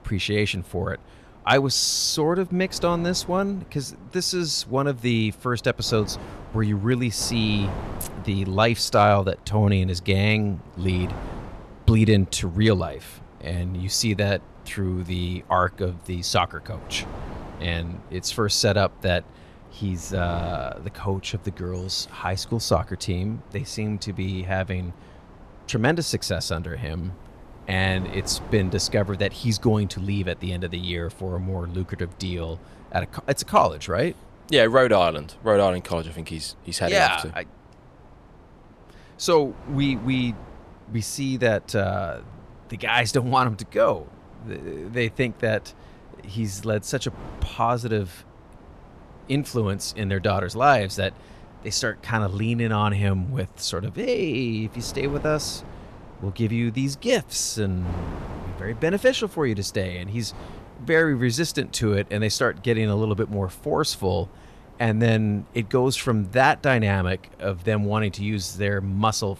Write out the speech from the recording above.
for it. I was sort of mixed on this one because this is one of the first episodes where you really see the lifestyle that Tony and his gang lead bleed into real life, and you see that through the arc of the soccer coach and it's first set up that he's uh, the coach of the girls high school soccer team they seem to be having tremendous success under him and it's been discovered that he's going to leave at the end of the year for a more lucrative deal at a co- it's a college right yeah Rhode Island Rhode Island college I think he's he's had yeah, I... so we we we see that uh, the guys don't want him to go. They think that he's led such a positive influence in their daughter's lives that they start kind of leaning on him with sort of, hey, if you stay with us, we'll give you these gifts and it'll be very beneficial for you to stay. And he's very resistant to it, and they start getting a little bit more forceful. And then it goes from that dynamic of them wanting to use their muscle